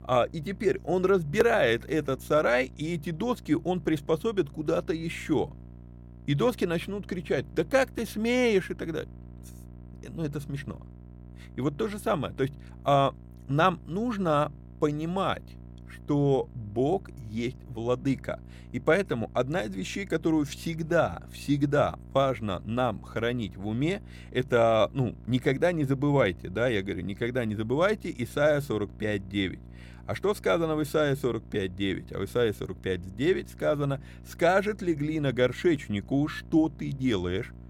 А, и теперь он разбирает этот сарай, и эти доски он приспособит куда-то еще. И доски начнут кричать, да как ты смеешь и так далее. Ну это смешно. И вот то же самое. То есть а, нам нужно понимать что Бог есть Владыка и поэтому одна из вещей, которую всегда, всегда важно нам хранить в уме, это ну никогда не забывайте, да, я говорю, никогда не забывайте Исая 45:9. А что сказано в Исая 45:9? А в Исая 45:9 сказано: скажет ли глина горшечнику, что ты делаешь?